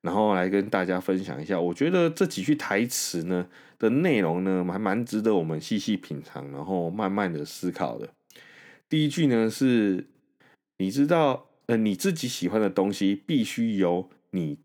然后来跟大家分享一下。我觉得这几句台词呢的内容呢，还蛮值得我们细细品尝，然后慢慢的思考的。第一句呢是，你知道。那、呃、你自己喜欢的东西必须由你